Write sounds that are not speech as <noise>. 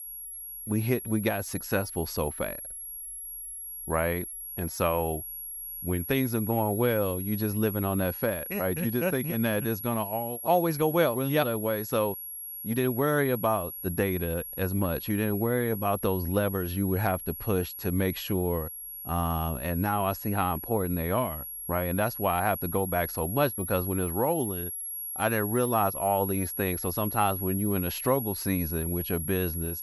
we hit, we got successful so fast, right? And so when things are going well, you're just living on that fat, right? You're just <laughs> thinking that it's going to always go well, really, yep. that way. So you didn't worry about the data as much. You didn't worry about those levers you would have to push to make sure. Um, and now I see how important they are, right? And that's why I have to go back so much because when it's rolling, I didn't realize all these things. So sometimes when you're in a struggle season with your business